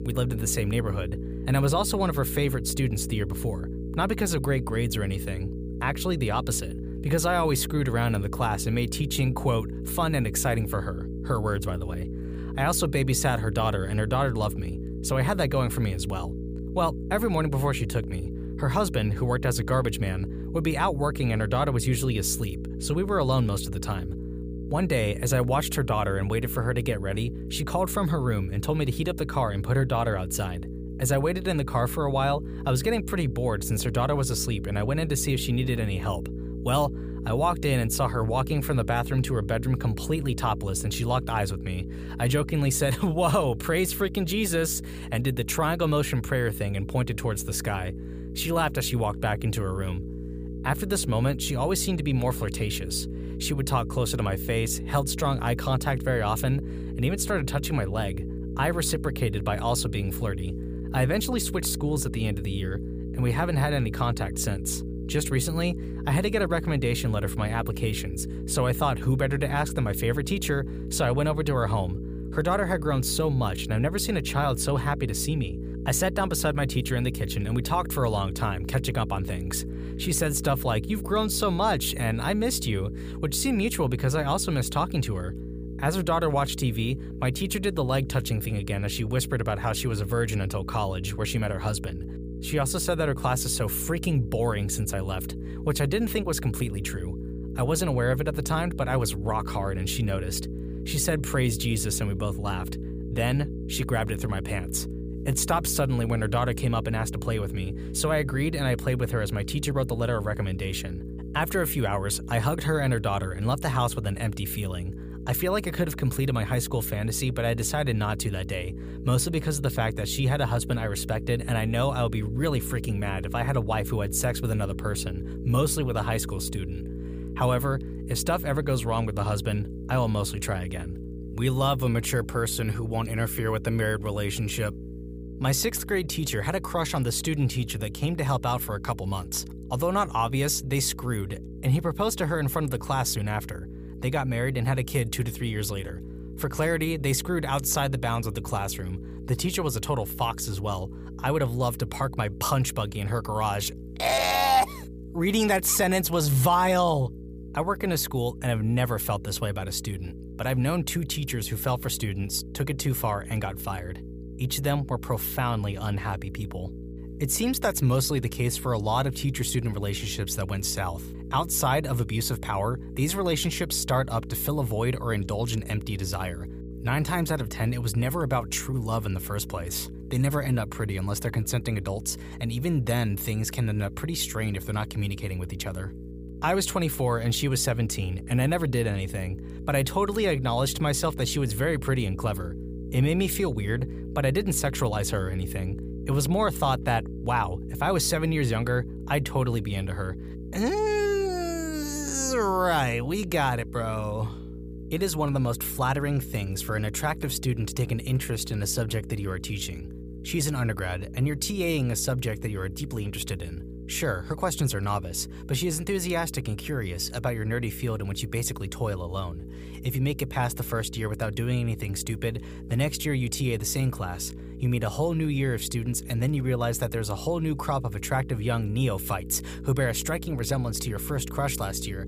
We lived in the same neighborhood. And I was also one of her favorite students the year before. Not because of great grades or anything. Actually, the opposite. Because I always screwed around in the class and made teaching, quote, fun and exciting for her. Her words, by the way. I also babysat her daughter, and her daughter loved me, so I had that going for me as well. Well, every morning before she took me, her husband, who worked as a garbage man, would be out working and her daughter was usually asleep. So we were alone most of the time. One day, as I watched her daughter and waited for her to get ready, she called from her room and told me to heat up the car and put her daughter outside. As I waited in the car for a while, I was getting pretty bored since her daughter was asleep, and I went in to see if she needed any help. Well, I walked in and saw her walking from the bathroom to her bedroom completely topless, and she locked eyes with me. I jokingly said, Whoa, praise freaking Jesus! and did the triangle motion prayer thing and pointed towards the sky. She laughed as she walked back into her room. After this moment, she always seemed to be more flirtatious. She would talk closer to my face, held strong eye contact very often, and even started touching my leg. I reciprocated by also being flirty. I eventually switched schools at the end of the year, and we haven't had any contact since. Just recently, I had to get a recommendation letter for my applications, so I thought, who better to ask than my favorite teacher? So I went over to her home. Her daughter had grown so much, and I've never seen a child so happy to see me. I sat down beside my teacher in the kitchen, and we talked for a long time, catching up on things. She said stuff like, You've grown so much, and I missed you, which seemed mutual because I also missed talking to her. As her daughter watched TV, my teacher did the leg touching thing again as she whispered about how she was a virgin until college, where she met her husband. She also said that her class is so freaking boring since I left, which I didn't think was completely true. I wasn't aware of it at the time, but I was rock hard and she noticed. She said, Praise Jesus, and we both laughed. Then, she grabbed it through my pants. It stopped suddenly when her daughter came up and asked to play with me, so I agreed and I played with her as my teacher wrote the letter of recommendation. After a few hours, I hugged her and her daughter and left the house with an empty feeling. I feel like I could have completed my high school fantasy, but I decided not to that day, mostly because of the fact that she had a husband I respected, and I know I would be really freaking mad if I had a wife who had sex with another person, mostly with a high school student. However, if stuff ever goes wrong with the husband, I will mostly try again. We love a mature person who won't interfere with the married relationship. My sixth grade teacher had a crush on the student teacher that came to help out for a couple months. Although not obvious, they screwed, and he proposed to her in front of the class soon after. They got married and had a kid 2 to 3 years later. For clarity, they screwed outside the bounds of the classroom. The teacher was a total fox as well. I would have loved to park my punch buggy in her garage. Eh! Reading that sentence was vile. I work in a school and have never felt this way about a student, but I've known two teachers who fell for students, took it too far and got fired. Each of them were profoundly unhappy people. It seems that's mostly the case for a lot of teacher-student relationships that went south outside of abuse of power, these relationships start up to fill a void or indulge in empty desire. nine times out of ten, it was never about true love in the first place. they never end up pretty unless they're consenting adults, and even then, things can end up pretty strained if they're not communicating with each other. i was 24 and she was 17, and i never did anything, but i totally acknowledged to myself that she was very pretty and clever. it made me feel weird, but i didn't sexualize her or anything. it was more a thought that, wow, if i was seven years younger, i'd totally be into her. And- right we got it bro it is one of the most flattering things for an attractive student to take an interest in a subject that you are teaching. she's an undergrad and you're taing a subject that you are deeply interested in sure her questions are novice but she is enthusiastic and curious about your nerdy field in which you basically toil alone if you make it past the first year without doing anything stupid the next year you ta the same class. You meet a whole new year of students, and then you realize that there's a whole new crop of attractive young neophytes who bear a striking resemblance to your first crush last year,